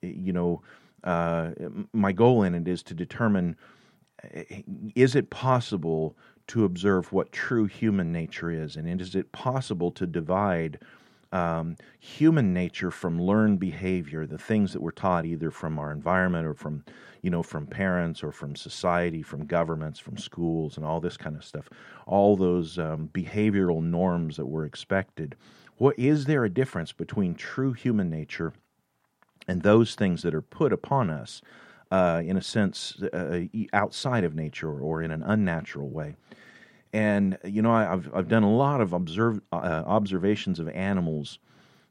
you know, uh, my goal in it is to determine is it possible to observe what true human nature is and is it possible to divide, um, human nature from learned behavior, the things that were taught either from our environment or from you know from parents or from society, from governments, from schools and all this kind of stuff, all those um, behavioral norms that were expected. what is there a difference between true human nature and those things that are put upon us uh, in a sense uh, outside of nature or in an unnatural way? and you know i've i've done a lot of observe, uh, observations of animals